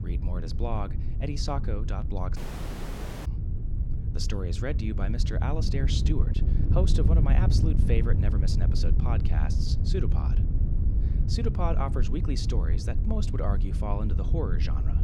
Read more at his blog, edysacco.blogspot.com. The story is read to you by Mr. Alistair Stewart, host of one of my absolute favorite Never Miss an Episode podcasts, Pseudopod. Pseudopod offers weekly stories that most would argue fall into the horror genre,